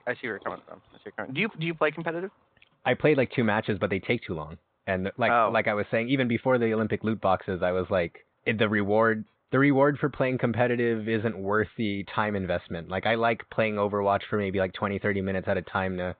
see where you're coming from. I see you're coming. Do you do you play competitive? I played like two matches, but they take too long. And like oh. like I was saying, even before the Olympic loot boxes, I was like. If the reward, the reward for playing competitive, isn't worth the time investment. Like I like playing Overwatch for maybe like 20, 30 minutes at a time to